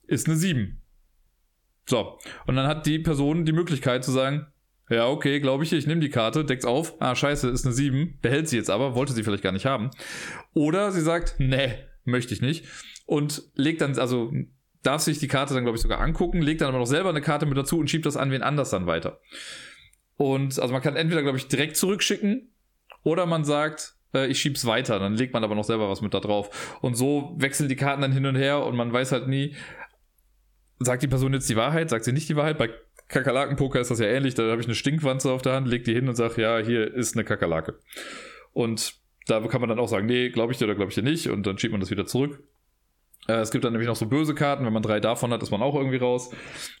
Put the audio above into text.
ist eine 7. So. Und dann hat die Person die Möglichkeit zu sagen, ja, okay, glaube ich, ich nehme die Karte, deckt auf. Ah, scheiße, ist eine 7, behält sie jetzt aber, wollte sie vielleicht gar nicht haben. Oder sie sagt, nee, möchte ich nicht. Und legt dann, also darf sich die Karte dann, glaube ich, sogar angucken, legt dann aber noch selber eine Karte mit dazu und schiebt das an, wen anders dann weiter. Und also man kann entweder, glaube ich, direkt zurückschicken, oder man sagt, ich schieb's weiter, dann legt man aber noch selber was mit da drauf. Und so wechseln die Karten dann hin und her und man weiß halt nie, sagt die Person jetzt die Wahrheit, sagt sie nicht die Wahrheit. Bei Kakerlaken-Poker ist das ja ähnlich, da habe ich eine Stinkwanze auf der Hand, leg die hin und sage, ja, hier ist eine Kakerlake. Und da kann man dann auch sagen, nee, glaube ich dir oder glaube ich dir nicht? Und dann schiebt man das wieder zurück. Es gibt dann nämlich noch so böse Karten, wenn man drei davon hat, ist man auch irgendwie raus.